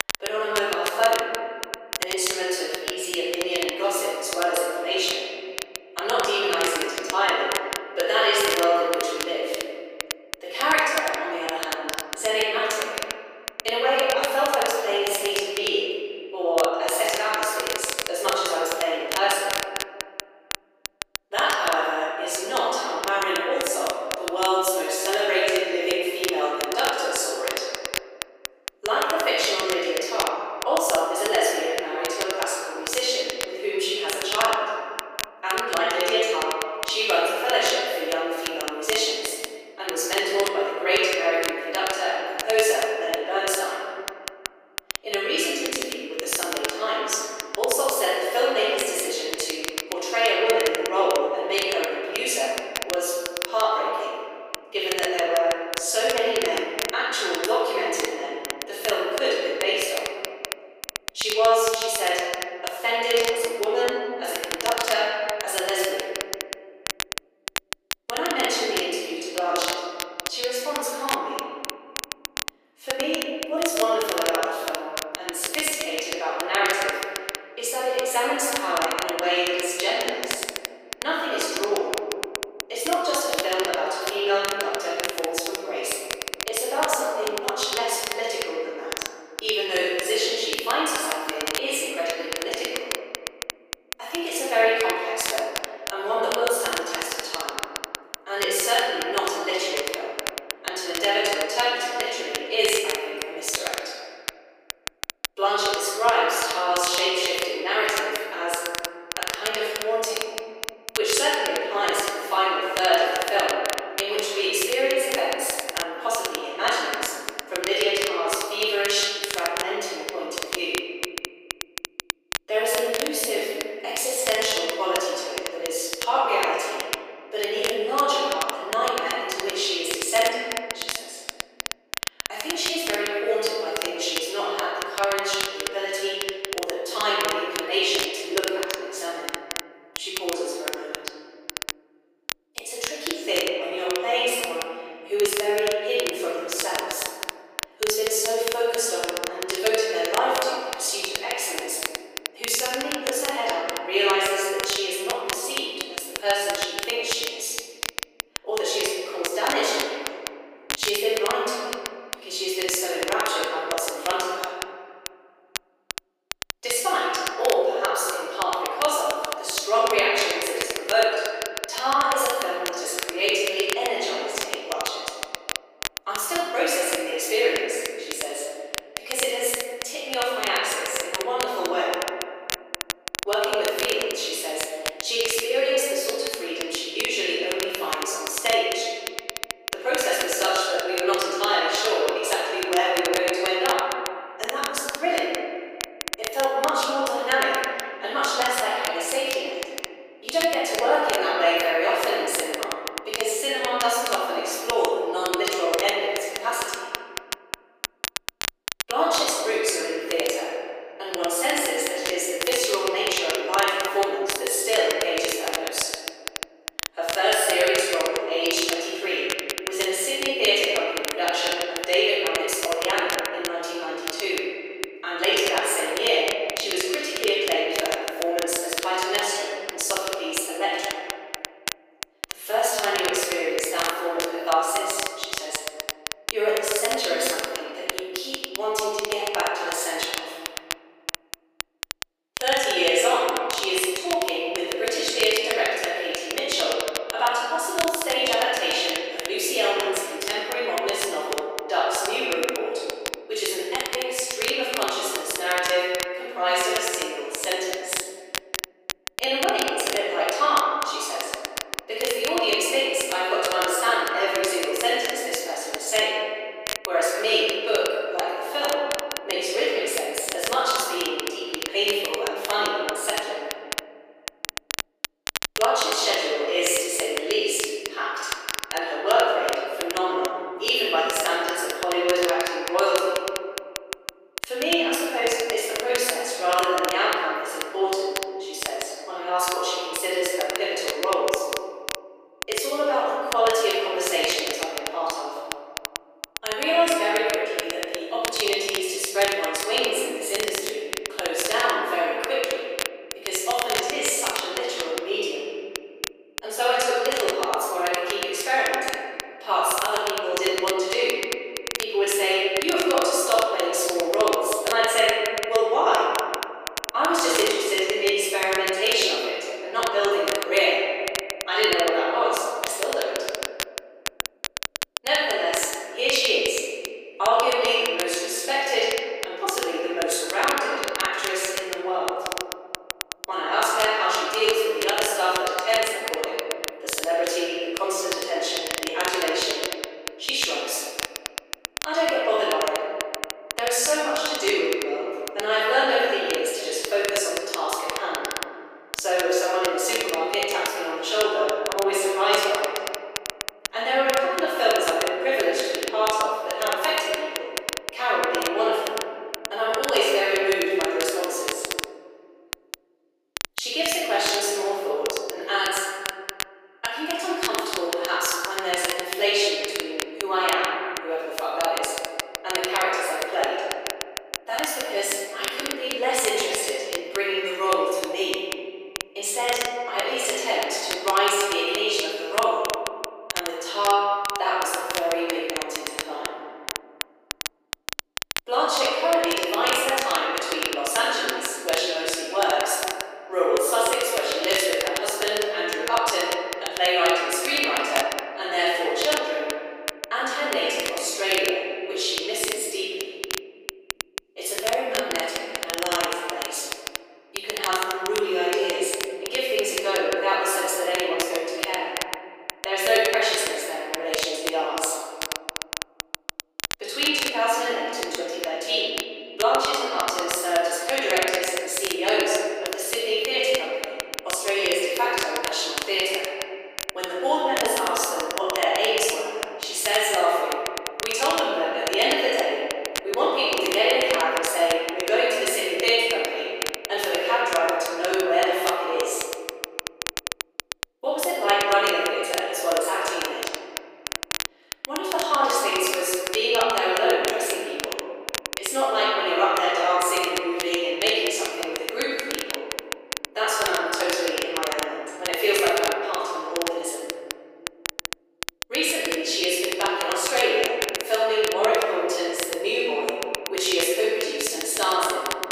but on a mobile phone, an instrument of easy opinion and gossip as well as information. I'm not demonizing it entirely, but that is the world in which we live. The character, on the other hand, is enigmatic. In a way, I felt I was playing a state of being, or a set of atmospheres, as much as I was playing a person. That, however, is not how Marin Alsop, the world's most celebrated living female conductor, saw it. Like the fictional Lydia Tarr, Alsop is a lesbian married to a classical musician with whom she has a child. And like Lydia Tarr, she runs a fellowship for young female musicians and was mentored by the great american conductor and composer leonard bernstein in a recent interview with the sunday times alsop said the filmmaker's decision to portray a woman in the role and make her an abuser was heartbreaking given that there were so many men actual documented men the film could have been based on she was she said offended as a woman as a conductor as a lesbian when I mention the interview to Blanchett, she responds calmly. For me, what is wonderful about the film, and sophisticated about the narrative, is that it examines power in a way that is genderless. Nothing is drawn. It's not just a film about a female conductor who falls from grace, it's about something much less political than that, even though the position she finds herself in is incredibly political. I think it's a very complex film, and one that will stand the test of time. And it's certainly not a literal film, and to endeavour to interpret it literally is, I think, a misdirect. Blanchett describes Tarr's shape shifting narrative as a kind of haunting, which certainly applies to the final third of the film, in which we experience events, and possibly imaginings, from Lydia Tarr's feverish and fragmenting point of view. There is an elusive, existential quality to it that is part reality. But an even larger part, the nightmare into which she is descending, she says. I think she is very haunted by things she has not had the courage or the ability or the time or the inclination to look at and examine. She pauses for a moment. It's a tricky thing when you're playing someone who is very hidden from themselves, who has been so focused on and devoted their life to the pursuit of excellence who suddenly puts her head up and realizes that she is not perceived as the person she thinks she is or that she has caused damage to people she has been blind to it because she has been so enraptured by what's in front of her despite or perhaps in part because of the strong reactions it has provoked tar is a film that has creatively energized kate blanchett i'm still processing the experience she says because it has tipped me off my axis in a wonderful way Working with Fields, she says, she experienced the sort of freedom she usually only finds on stage. The process was such that we were not entirely sure exactly where we were going to end up, and that was thrilling. It felt much more dynamic and much less like having a safety net. You don't get to work in that way very often in cinema, because cinema doesn't often explore the non literal end of its capacity. Blanchett's roots are in the theatre. And one senses that it is the visceral nature of live performance that still engages her most. Her first serious role, age 23, was in a Sydney Theatre Company production of David Mamet's Oleana in 1992, and later that same year, she was critically acclaimed for her performance as Clytemnestra in Sophocles' Electra. The first time you experience that form of catharsis, she says, you're at the centre of something that you keep wanting to get back to the centre of. 30 years on she is talking with the british theatre director katie mitchell about a possible stage adaptation of lucy ellman's contemporary modernist novel ducks Newburyport, port which is an epic stream of consciousness narrative comprised of a single sentence in a way it's a bit like tar she says because the audience thinks i have got to understand every single sentence this person is saying whereas for me the book like the film Makes rhythmic sense as much as being deeply painful and funny and unsettling. Blanchett's schedule is, to say the least, packed, and her work rate phenomenal, even by the standards of Hollywood acting royalty. For me, I suppose it's the process rather than the outcome that's important, she says when I ask what she considers her pivotal roles. It's all about the quality of conversation that I've been part of. I realized very quickly that the opportunities to spread one's wings in this industry closed down very quickly because often it is such a literal medium and so I took little parts where I could keep experimenting parts other people didn't want to do people would say you've got to stop playing small roles and I'd say well why I was just interested in the experimentation of it and not building a career I didn't know what that was I still don't Nevertheless, here she is, arguably the most respected and possibly the most grounded actress in the world. When I ask her how she deals with the other stuff that attends her calling-the celebrity, the constant attention, the adulation-she shrugs. I don't get bothered by it. There is so much to do in the world and I have learned over the years to just focus on the task at hand, so if someone in the supermarket taps me on the shoulder I'm always surprised by it. And there are a couple of films I've been privileged to be part of that have affected people, Carol being one of them, and I'm always very moved by the responses." She gives the question some more thought and adds: "I can get uncomfortable perhaps when there's a conflation between who I am (whoever the fuck that is) and the characters I've played. That is because I couldn't be less interested in bringing the role to me. Instead, I at least attempt to rise to the occasion of the role. And with Tar, that was a very big mountain to climb. Blanchett currently divides her time between Los Angeles, where she mostly works, rural Sussex, where she lives with her husband, Andrew Upton, a playwright and screenwriter, and their four children, and her native Australia, which she misses deeply. It's a very magnetic and alive place. You can have unruly ideas and give things a go without the sense that anyone's going to care. There is no preciousness there in relation to the arts. Between 2008 and 2013, Blanchett and Upton served as co directors and CEOs of the Sydney Theatre Company, Australia's de facto national theatre. When the board members asked them what their aims were, she says, laughing, We told them that at the end of the day, we want people to get in a cab and say, We're going to the Sydney Theatre Company, and for the cab driver to know where the fuck it is. What was it like running a theatre as well as acting in it? One of the hardest things was being up there alone addressing people. It's not like when you're up there dancing and moving and making something with a group of people. That's when I'm totally in my element, when it feels like I'm part of an organism. Recently, she has been back in Australia filming Warwick Thornton's The New Boy, which she has co produced and stars in.